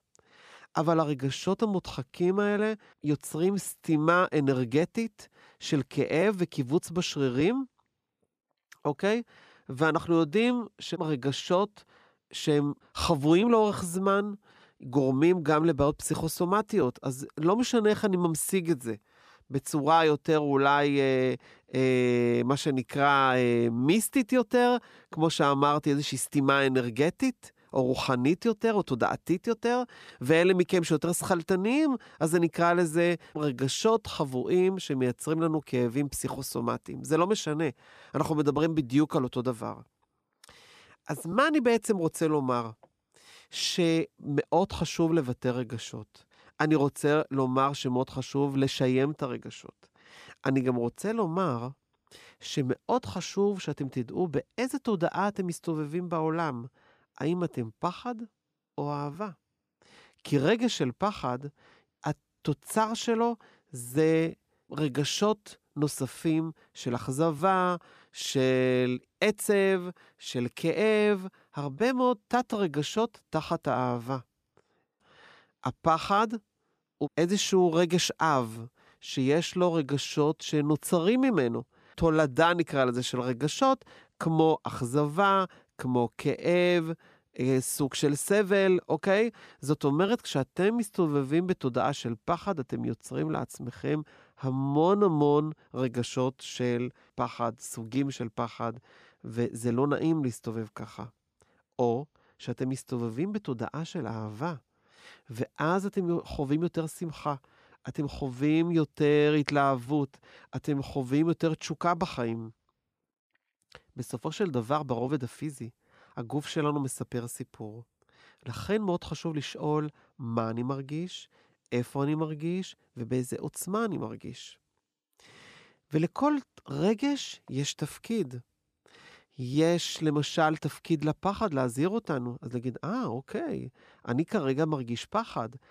אבל הרגשות המודחקים האלה יוצרים סתימה אנרגטית של כאב וכיבוץ בשרירים, אוקיי? ואנחנו יודעים שהם הרגשות שהם חבויים לאורך זמן, גורמים גם לבעיות פסיכוסומטיות. אז לא משנה איך אני ממשיג את זה, בצורה יותר אולי, אה, אה, מה שנקרא אה, מיסטית יותר, כמו שאמרתי, איזושהי סתימה אנרגטית. או רוחנית יותר, או תודעתית יותר, ואלה מכם שיותר סכלתנים, אז זה נקרא לזה רגשות חבועים שמייצרים לנו כאבים פסיכוסומטיים. זה לא משנה, אנחנו מדברים בדיוק על אותו דבר. אז מה אני בעצם רוצה לומר? שמאוד חשוב לבטא רגשות. אני רוצה לומר שמאוד חשוב לשיים את הרגשות. אני גם רוצה לומר שמאוד חשוב שאתם תדעו באיזה תודעה אתם מסתובבים בעולם. האם אתם פחד או אהבה? כי רגש של פחד, התוצר שלו זה רגשות נוספים של אכזבה, של עצב, של כאב, הרבה מאוד תת-רגשות תחת האהבה. הפחד הוא איזשהו רגש אב, שיש לו רגשות שנוצרים ממנו. תולדה, נקרא לזה, של רגשות, כמו אכזבה, כמו כאב, סוג של סבל, אוקיי? זאת אומרת, כשאתם מסתובבים בתודעה של פחד, אתם יוצרים לעצמכם המון המון רגשות של פחד, סוגים של פחד, וזה לא נעים להסתובב ככה. או שאתם מסתובבים בתודעה של אהבה, ואז אתם חווים יותר שמחה, אתם חווים יותר התלהבות, אתם חווים יותר תשוקה בחיים. בסופו של דבר, ברובד הפיזי, הגוף שלנו מספר סיפור. לכן מאוד חשוב לשאול מה אני מרגיש, איפה אני מרגיש ובאיזה עוצמה אני מרגיש. ולכל רגש יש תפקיד. יש למשל תפקיד לפחד להזהיר אותנו, אז להגיד, אה, אוקיי, אני כרגע מרגיש פחד,